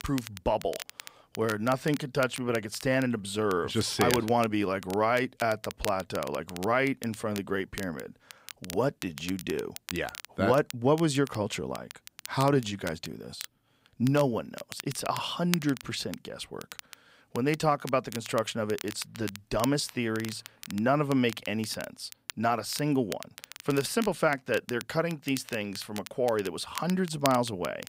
bubble where nothing could touch me but I could stand and observe just I would want to be like right at the plateau like right in front of the Great Pyramid. what did you do? Yeah that... what what was your culture like? How did you guys do this? no one knows it's a hundred percent guesswork when they talk about the construction of it it's the dumbest theories none of them make any sense not a single one from the simple fact that they're cutting these things from a quarry that was hundreds of miles away